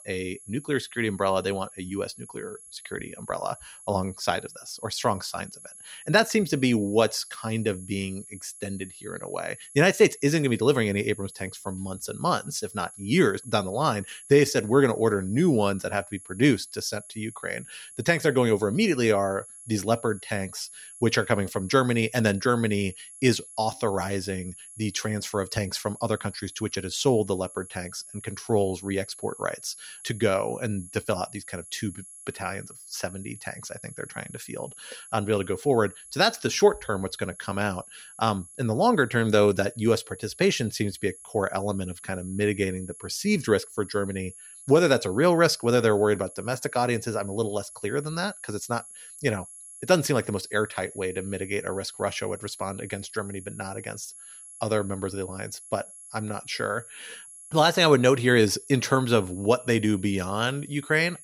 a nuclear security umbrella, they want a US nuclear security umbrella alongside of this or strong signs of it. And that seems to be what's kind of being extended here in a way. The United States isn't gonna be delivering any Abrams tanks for months and months, if not years down the line. They said we're gonna order new ones that have to be produced to sent to Ukraine. The tanks are going over immediately are these leopard tanks, which are coming from Germany. And then Germany is authorizing the transfer of tanks from other countries to which it has sold the leopard tanks and controls re export rights to go and to fill out these kind of tube. Battalions of 70 tanks, I think they're trying to field and um, be able to go forward. So that's the short term, what's going to come out. Um, in the longer term, though, that US participation seems to be a core element of kind of mitigating the perceived risk for Germany. Whether that's a real risk, whether they're worried about domestic audiences, I'm a little less clear than that because it's not, you know, it doesn't seem like the most airtight way to mitigate a risk Russia would respond against Germany, but not against other members of the alliance. But I'm not sure. The last thing I would note here is in terms of what they do beyond Ukraine.